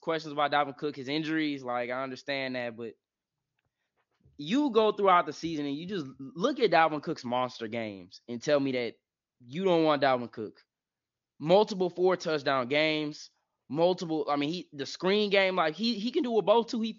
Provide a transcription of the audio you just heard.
questions about Dalvin Cook, his injuries, like I understand that, but. You go throughout the season and you just look at Dalvin Cook's monster games and tell me that you don't want Dalvin Cook. Multiple four touchdown games, multiple—I mean, he the screen game, like he he can do a both too. He